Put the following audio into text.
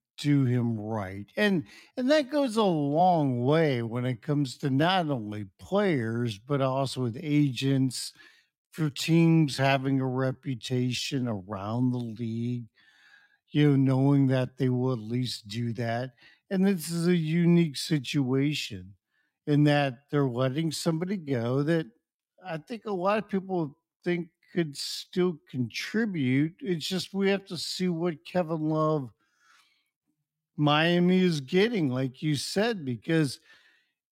to do him right. And and that goes a long way when it comes to not only players, but also with agents for teams having a reputation around the league, you know, knowing that they will at least do that. And this is a unique situation in that they're letting somebody go that. I think a lot of people think could still contribute. It's just we have to see what Kevin Love Miami is getting like you said because